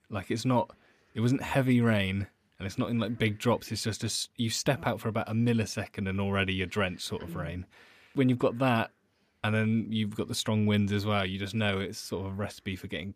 like it's not it wasn't heavy rain and it's not in like big drops it's just a, you step out for about a millisecond and already you're drenched sort of rain when you've got that and then you've got the strong winds as well you just know it's sort of a recipe for getting